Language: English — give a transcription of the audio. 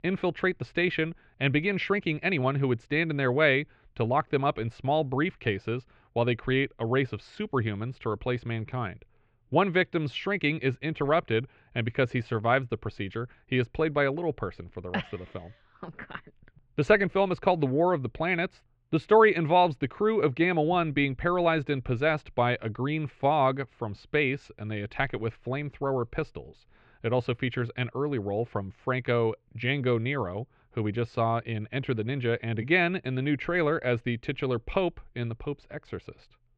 infiltrate the station and begin shrinking anyone who would stand in their way to lock them up in small briefcases while they create a race of superhumans to replace mankind. One victim's shrinking is interrupted, and because he survives the procedure, he is played by a little person for the rest of the film. Oh, God. The second film is called The War of the Planets. The story involves the crew of Gamma One being paralyzed and possessed by a green fog from space, and they attack it with flamethrower pistols. It also features an early role from Franco Django Nero, who we just saw in Enter the Ninja, and again in the new trailer as the titular Pope in The Pope's Exorcist.